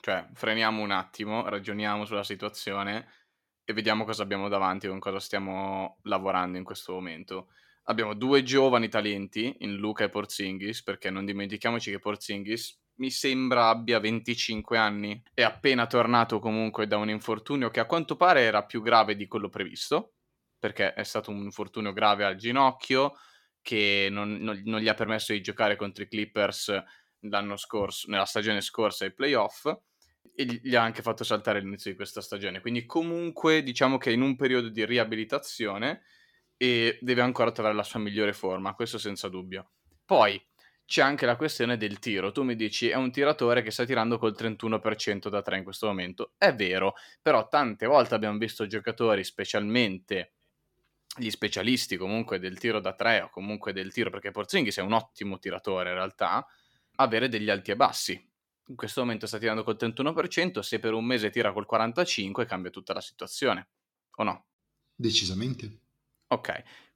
cioè freniamo un attimo, ragioniamo sulla situazione e vediamo cosa abbiamo davanti, con cosa stiamo lavorando in questo momento. Abbiamo due giovani talenti in Luca e Porzingis, perché non dimentichiamoci che Porzingis mi sembra abbia 25 anni. È appena tornato comunque da un infortunio che a quanto pare era più grave di quello previsto, perché è stato un infortunio grave al ginocchio... Che non, non, non gli ha permesso di giocare contro i Clippers l'anno scorso, nella stagione scorsa ai playoff, e gli ha anche fatto saltare l'inizio di questa stagione. Quindi, comunque, diciamo che è in un periodo di riabilitazione e deve ancora trovare la sua migliore forma, questo, senza dubbio. Poi c'è anche la questione del tiro: tu mi dici è un tiratore che sta tirando col 31% da 3 in questo momento. È vero, però, tante volte abbiamo visto giocatori, specialmente. Gli specialisti, comunque del tiro da tre o comunque del tiro, perché Porzinghi è un ottimo tiratore in realtà. Avere degli alti e bassi. In questo momento sta tirando col 31%. Se per un mese tira col 45, cambia tutta la situazione. O no? Decisamente. Ok.